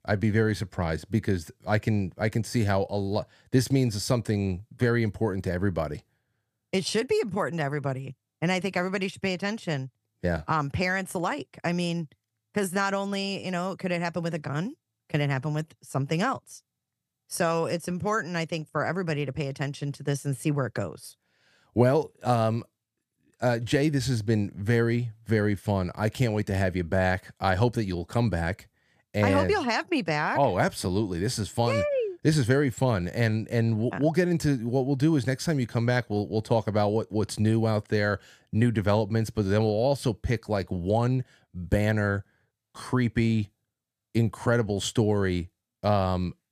I'd be very surprised because I can I can see how a lot this means something very important to everybody. It should be important to everybody. And I think everybody should pay attention. Yeah. Um, parents alike. I mean, because not only, you know, could it happen with a gun, could it happen with something else? So it's important, I think, for everybody to pay attention to this and see where it goes. Well, um, uh, Jay, this has been very, very fun. I can't wait to have you back. I hope that you'll come back. And... I hope you'll have me back. Oh, absolutely. This is fun. Yay! This is very fun. And, and we'll, we'll get into what we'll do is next time you come back, we'll, we'll talk about what, what's new out there, new developments, but then we'll also pick like one banner, creepy, incredible story, um,